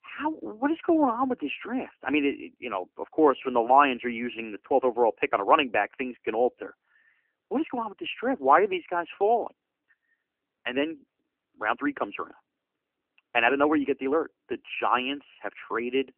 How, what is going on with this draft? I mean, it, you know, of course, when the Lions are using the 12th overall pick on a running back, things can alter. What is going on with this draft? Why are these guys falling? And then round three comes around. And out of nowhere, you get the alert the Giants have traded